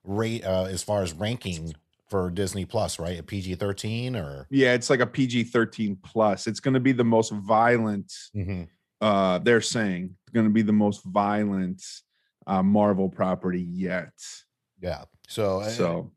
rate uh, as far as ranking for Disney Plus, right? A PG-13 or... Yeah, it's like a PG-13 Plus. It's going to be the most violent, mm-hmm. uh, they're saying, it's going to be the most violent uh, Marvel property yet. Yeah, so... so-